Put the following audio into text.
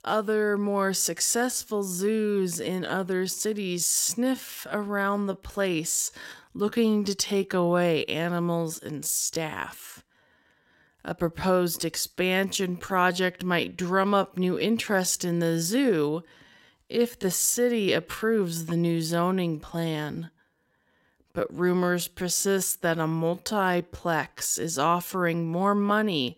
Other, more successful zoos in other cities sniff around the place, looking to take away animals and staff. A proposed expansion project might drum up new interest in the zoo if the city approves the new zoning plan. But rumors persist that a multiplex is offering more money